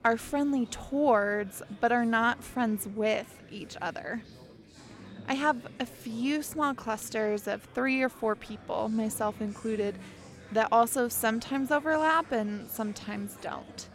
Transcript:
are friendly towards, but are not friends with, each other. I have a few small clusters of three or four people, myself included, that also sometimes overlap and sometimes don't.